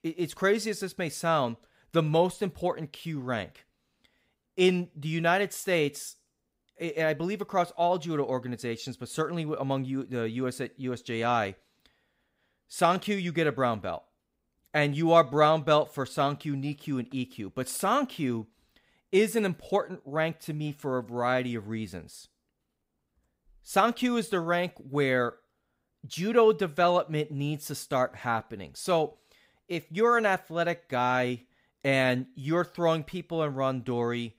as crazy as this may sound, the most important Q rank in the United States, I believe across all judo organizations, but certainly among the US USJI. Q, you get a brown belt. And you are brown belt for Sankyu, Nikyu, and EQ. But Song Q, is an important rank to me for a variety of reasons. Sankyu is the rank where judo development needs to start happening. So if you're an athletic guy and you're throwing people in Rondori